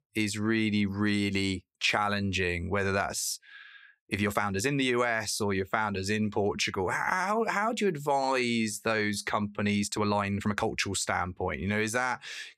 is really really challenging whether that's if your founders in the US or your founders in Portugal how how do you advise those companies to align from a cultural standpoint you know is that